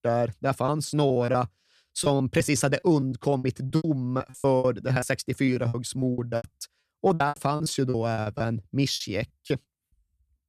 Det fanns några som precis hade undkommit dom för det här 64-huggsmordet och där fanns ju då även Mischek.